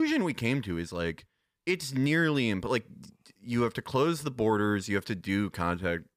we came to is like it's nearly like you have to close the borders, you have to do contact